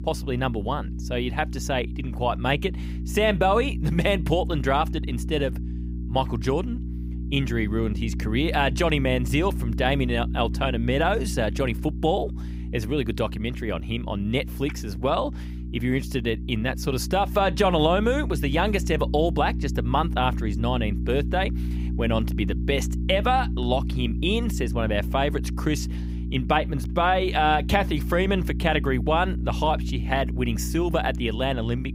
Possibly number one. So you'd have to say it didn't quite make it. Sam Bowie, the man Portland drafted instead of Michael Jordan, injury ruined his career. Uh, Johnny Manziel from Damien Altona Meadows, uh, Johnny Football. There's a really good documentary on him on Netflix as well, if you're interested in that sort of stuff. Uh, John Alomu was the youngest ever All Black just a month after his 19th birthday, went on to be the best ever. Lock him in, says one of our favourites, Chris. In Bateman's Bay, uh, Kathy Freeman for Category One, the hype she had winning silver at the Atlanta